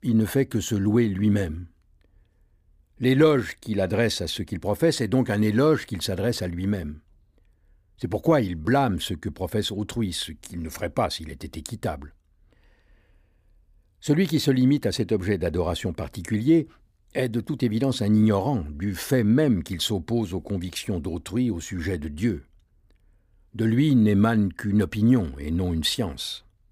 il ne fait que se louer lui-même. L'éloge qu'il adresse à ce qu'il professe est donc un éloge qu'il s'adresse à lui-même. C'est pourquoi il blâme ce que professe autrui, ce qu'il ne ferait pas s'il était équitable. Celui qui se limite à cet objet d'adoration particulier est de toute évidence un ignorant du fait même qu'il s'oppose aux convictions d'autrui au sujet de Dieu. De lui n'émane qu'une opinion et non une science.